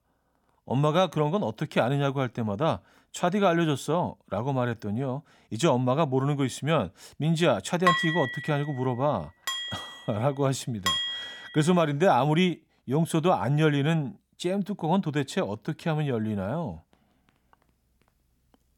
엄마가 그런 건 어떻게 아느냐고 할 때마다 차디가 알려줬어 라고 말했더니요. 이제 엄마가 모르는 거 있으면 민지야 차디한테 이거 어떻게 하냐고 물어봐 라고 하십니다. 그래서 말인데 아무리 용서도 안 열리는 잼 뚜껑은 도대체 어떻게 하면 열리나요?